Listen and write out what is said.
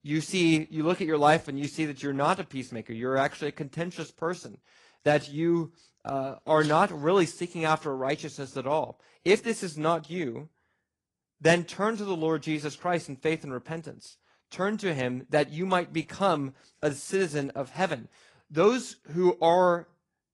You see, you look at your life and you see that you're not a peacemaker. You're actually a contentious person, that you uh, are not really seeking after righteousness at all. If this is not you, then turn to the Lord Jesus Christ in faith and repentance. Turn to him that you might become a citizen of heaven. Those who are